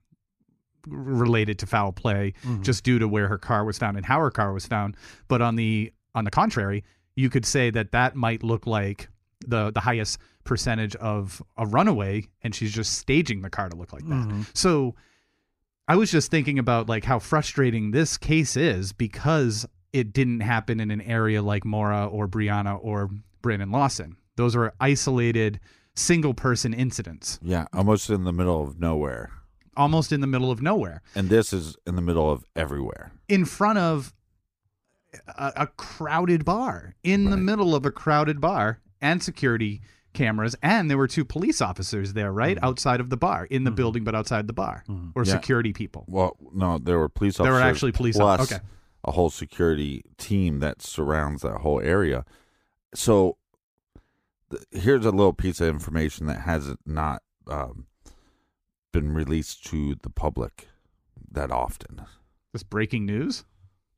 r- related to foul play mm-hmm. just due to where her car was found and how her car was found. But on the on the contrary, you could say that that might look like the the highest percentage of a runaway, and she's just staging the car to look like that. Mm-hmm. So. I was just thinking about like how frustrating this case is because it didn't happen in an area like Mora or Brianna or Brandon Lawson. Those are isolated, single person incidents. Yeah, almost in the middle of nowhere. Almost in the middle of nowhere. And this is in the middle of everywhere. In front of a, a crowded bar. In right. the middle of a crowded bar and security cameras and there were two police officers there right mm-hmm. outside of the bar in the mm-hmm. building but outside the bar mm-hmm. or yeah. security people. Well no there were police officers. There were actually police officers. O- okay. A whole security team that surrounds that whole area. So here's a little piece of information that has not not um, been released to the public that often. This breaking news.